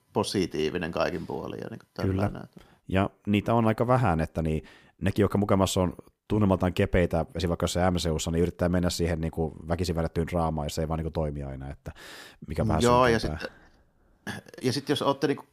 positiivinen kaikin puolin. Ja, niin ja, niitä on aika vähän, että niin, nekin, jotka mukamassa on tunnelmaltaan kepeitä, esimerkiksi vaikka on se MCU, niin yrittää mennä siihen niinku väkisin välittyyn draamaan, ja se ei vaan niinku toimia aina. Että mikä Joo, ja ja sitten jos ootte niinku